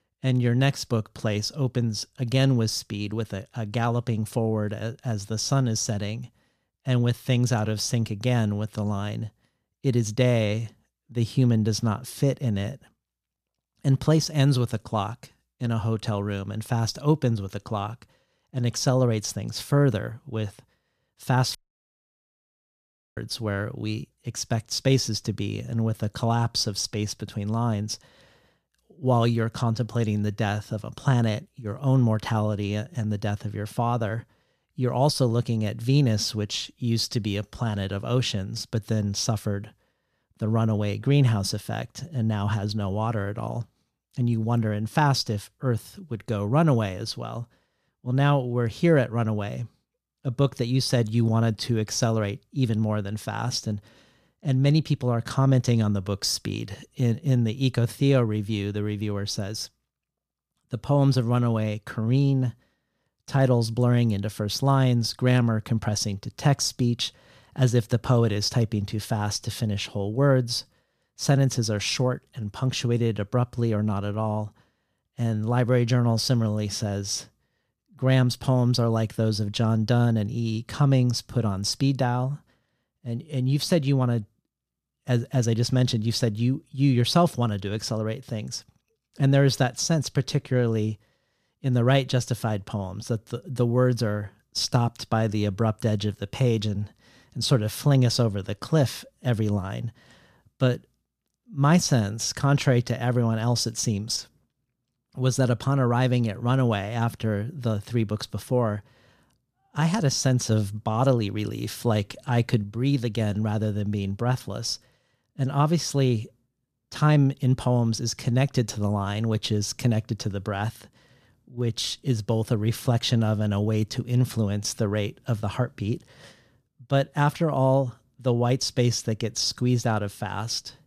And your next book, Place, opens again with speed, with a, a galloping forward a, as the sun is setting, and with things out of sync again with the line, It is day, the human does not fit in it. And Place ends with a clock in a hotel room, and Fast opens with a clock and accelerates things further with. Fast words where we expect spaces to be, and with a collapse of space between lines, while you're contemplating the death of a planet, your own mortality, and the death of your father, you're also looking at Venus, which used to be a planet of oceans, but then suffered the runaway greenhouse effect and now has no water at all. And you wonder in fast if Earth would go runaway as well. Well, now we're here at runaway. A book that you said you wanted to accelerate even more than fast, and and many people are commenting on the book's speed. In in the Eco Theo review, the reviewer says, The poems have runaway careen, titles blurring into first lines, grammar compressing to text speech, as if the poet is typing too fast to finish whole words. Sentences are short and punctuated abruptly or not at all. And Library Journal similarly says. Graham's poems are like those of John Donne and e. e. Cummings put on speed dial. And and you've said you want to as as I just mentioned, you've said you you yourself want to do accelerate things. And there's that sense particularly in the right justified poems that the, the words are stopped by the abrupt edge of the page and and sort of fling us over the cliff every line. But my sense, contrary to everyone else it seems, was that upon arriving at Runaway after the three books before, I had a sense of bodily relief, like I could breathe again rather than being breathless. And obviously, time in poems is connected to the line, which is connected to the breath, which is both a reflection of and a way to influence the rate of the heartbeat. But after all the white space that gets squeezed out of fast